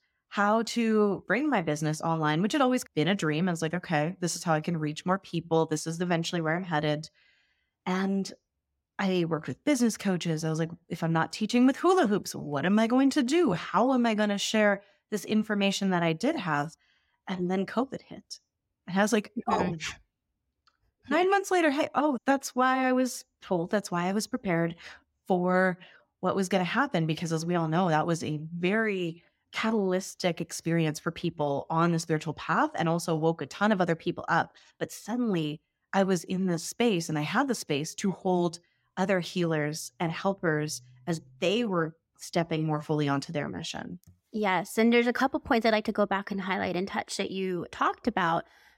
how to bring my business online which had always been a dream i was like okay this is how i can reach more people this is eventually where i'm headed and i worked with business coaches i was like if i'm not teaching with hula hoops what am i going to do how am i going to share this information that i did have and then covid hit and i was like oh. nine months later hey oh that's why i was told that's why i was prepared for what was going to happen because as we all know that was a very catalytic experience for people on the spiritual path and also woke a ton of other people up but suddenly i was in this space and i had the space to hold other healers and helpers as they were stepping more fully onto their mission yes and there's a couple points i'd like to go back and highlight and touch that you talked about